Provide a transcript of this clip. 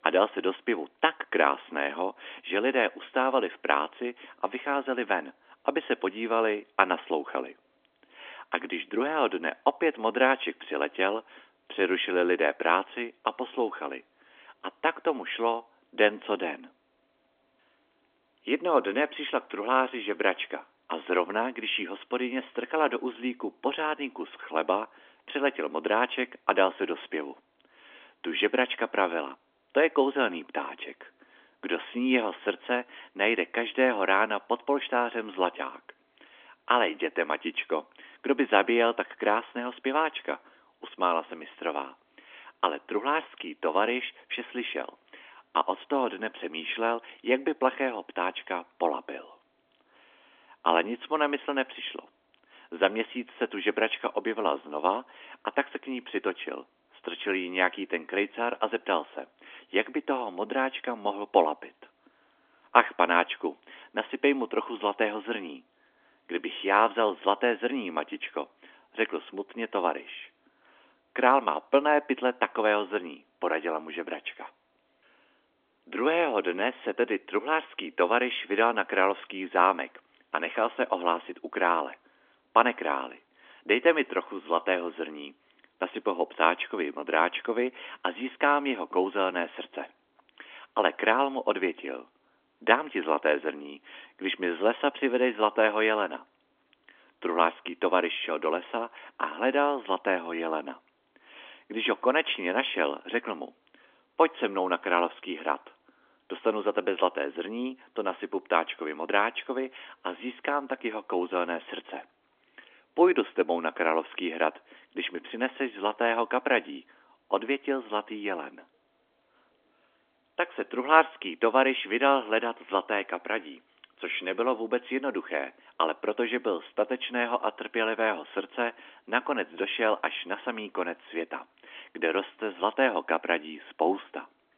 a dal se do zpěvu tak krásného, že lidé ustávali v práci a vycházeli ven, aby se podívali a naslouchali. A když druhého dne opět modráček přiletěl, přerušili lidé práci a poslouchali. A tak tomu šlo den co den. Jednoho dne přišla k truhláři žebračka a zrovna, když jí hospodyně strkala do uzlíku pořádný kus chleba, přiletěl modráček a dal se do zpěvu. Tu žebračka pravila, to je kouzelný ptáček. Kdo sní jeho srdce, najde každého rána pod polštářem zlaťák. Ale jděte, matičko, kdo by zabijel tak krásného zpěváčka, usmála se mistrová. Ale truhlářský tovaryš vše slyšel a od toho dne přemýšlel, jak by plachého ptáčka polapil. Ale nic mu na mysle nepřišlo. Za měsíc se tu žebračka objevila znova a tak se k ní přitočil. Strčil jí nějaký ten krejcár a zeptal se, jak by toho modráčka mohl polapit. Ach, panáčku, nasypej mu trochu zlatého zrní. Kdybych já vzal zlaté zrní, matičko, řekl smutně tovariš. Král má plné pytle takového zrní, poradila mu žebračka. Druhého dne se tedy truhlářský tovariš vydal na královský zámek a nechal se ohlásit u krále. Pane králi, dejte mi trochu zlatého zrní, nasypu ho ptáčkovi modráčkovi a získám jeho kouzelné srdce. Ale král mu odvětil. Dám ti zlaté zrní, když mi z lesa přivedeš zlatého jelena. Truhlářský tovariš šel do lesa a hledal zlatého jelena. Když ho konečně našel, řekl mu – Pojď se mnou na královský hrad. Dostanu za tebe zlaté zrní, to nasypu ptáčkovi modráčkovi a získám tak jeho kouzelné srdce. Půjdu s tebou na královský hrad, když mi přineseš zlatého kapradí, odvětil zlatý jelen. Tak se truhlářský tovaryš vydal hledat zlaté kapradí. Což nebylo vůbec jednoduché, ale protože byl statečného a trpělivého srdce, nakonec došel až na samý konec světa, kde roste zlatého kapradí spousta.